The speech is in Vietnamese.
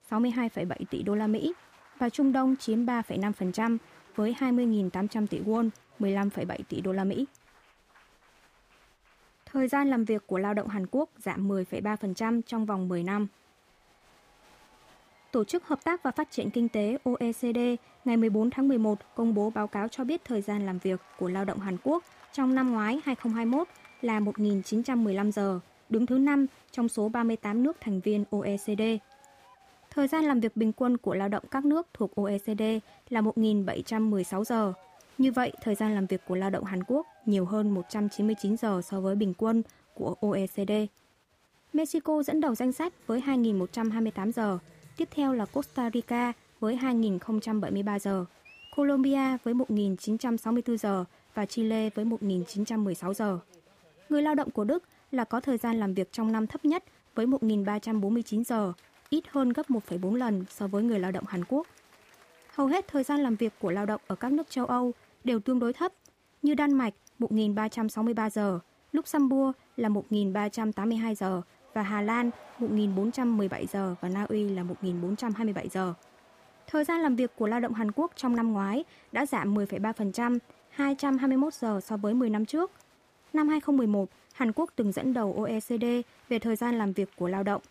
62,7 tỷ đô la Mỹ và Trung Đông chiếm 3,5% với 20.800 tỷ won, 15,7 tỷ đô la Mỹ. Thời gian làm việc của lao động Hàn Quốc giảm 10,3% trong vòng 10 năm. Tổ chức Hợp tác và Phát triển Kinh tế OECD ngày 14 tháng 11 công bố báo cáo cho biết thời gian làm việc của lao động Hàn Quốc trong năm ngoái 2021 là 1915 giờ, đứng thứ 5 trong số 38 nước thành viên OECD. Thời gian làm việc bình quân của lao động các nước thuộc OECD là 1716 giờ. Như vậy, thời gian làm việc của lao động Hàn Quốc nhiều hơn 199 giờ so với bình quân của OECD. Mexico dẫn đầu danh sách với 2.128 giờ tiếp theo là Costa Rica với 2.073 giờ, Colombia với 1.964 giờ và Chile với 1.916 giờ. Người lao động của Đức là có thời gian làm việc trong năm thấp nhất với 1.349 giờ, ít hơn gấp 1,4 lần so với người lao động Hàn Quốc. Hầu hết thời gian làm việc của lao động ở các nước châu Âu đều tương đối thấp, như Đan Mạch 1.363 giờ, Luxembourg là 1.382 giờ và Hà Lan 1.417 giờ và Na Uy là 1.427 giờ. Thời gian làm việc của lao động Hàn Quốc trong năm ngoái đã giảm 10,3%, 221 giờ so với 10 năm trước. Năm 2011, Hàn Quốc từng dẫn đầu OECD về thời gian làm việc của lao động